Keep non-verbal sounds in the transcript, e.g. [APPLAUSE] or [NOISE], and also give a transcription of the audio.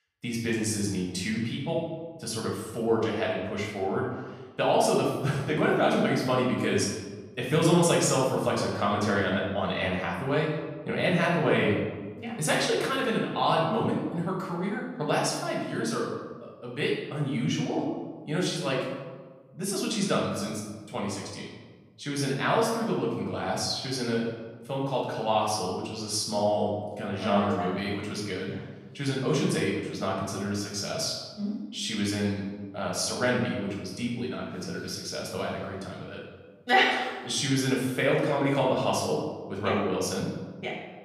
these businesses need two people to sort of forge ahead and push forward. The Also, the the Gwyneth Paltrow thing is funny because. It feels almost like self-reflexive commentary on on Anne Hathaway. You know, Anne Hathaway yeah. is actually kind of in an odd moment in her career. Her last five years are a bit unusual. You know, she's like, this is what she's done since 2016. She was in Alice Through the Looking Glass. She was in a film called Colossal, which was a small kind of I genre like movie, which was good. Yeah. She was in Ocean's 8, which was not considered a success. Mm-hmm. She was in uh, Serenity, which was deeply not considered a success, though I had a great time with it. [LAUGHS] she was in a failed comedy called The Hustle with Rebel yeah. Wilson. Yeah.